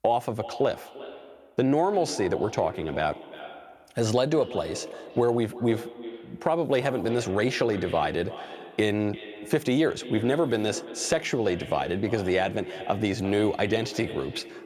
off of a cliff. The normalcy that we're talking about has led to a place where we've—we've we've probably haven't been this racially divided in. 50 years. We've never been this sexually divided because of the advent of these new identity groups